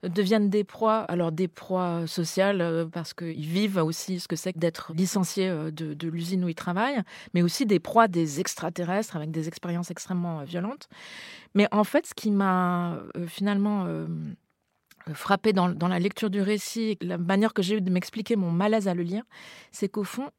deviennent des proies. Alors, des proies sociales, parce qu'ils vivent aussi ce que c'est que d'être licenciés de, de l'usine où ils travaillent, mais aussi des proies des extraterrestres avec des expériences extrêmement violentes. Mais en fait, ce qui m'a finalement, euh Frappé dans, dans la lecture du récit, la manière que j'ai eu de m'expliquer mon malaise à le lire, c'est qu'au fond,